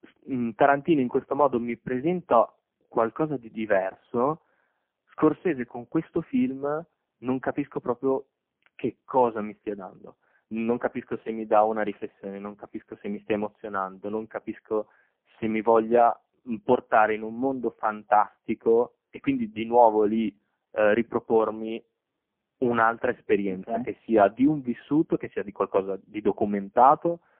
Tarantino in questo modo mi presenta qualcosa di diverso. Scorsese con questo film non capisco proprio che cosa mi stia dando. Non capisco se mi dà una riflessione, non capisco se mi stia emozionando, non capisco se mi voglia portare in un mondo fantastico e quindi di nuovo lì eh, ripropormi un'altra esperienza, okay. che sia di un vissuto, che sia di qualcosa di documentato